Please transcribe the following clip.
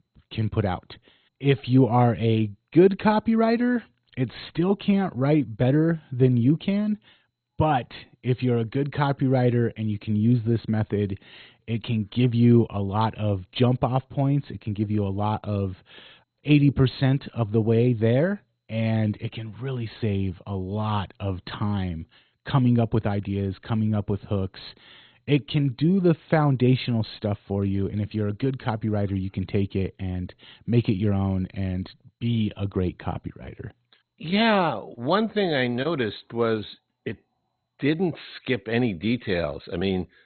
can put out if you are a good copywriter it still can't write better than you can but if you're a good copywriter and you can use this method, it can give you a lot of jump off points. It can give you a lot of 80% of the way there. And it can really save a lot of time coming up with ideas, coming up with hooks. It can do the foundational stuff for you. And if you're a good copywriter, you can take it and make it your own and be a great copywriter. Yeah. One thing I noticed was didn't skip any details i mean